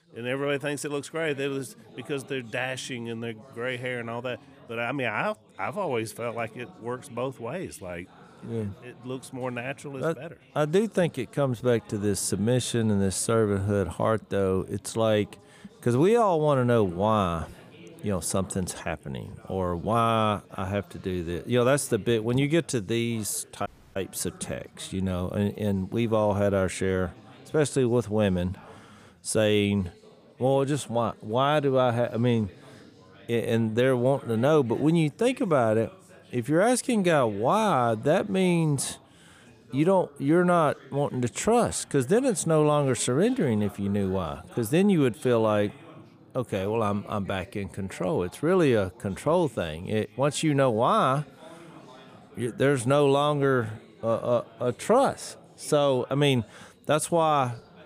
and everybody thinks it looks great it because they're dashing and their gray hair and all that but i mean i I've, I've always felt like it works both ways like yeah it, it looks more natural it's I, better i do think it comes back to this submission and this servanthood heart though it's like because we all want to know why you know, something's happening or why I have to do this. You know, that's the bit. When you get to these types of texts, you know, and, and we've all had our share, especially with women saying, well, just why? Why do I have? I mean, and they're wanting to know. But when you think about it, if you're asking God why, that means you don't, you're not wanting to trust because then it's no longer surrendering if you knew why. Because then you would feel like, Okay, well, I'm, I'm back in control. It's really a control thing. It, once you know why, you, there's no longer a, a, a trust. So, I mean, that's why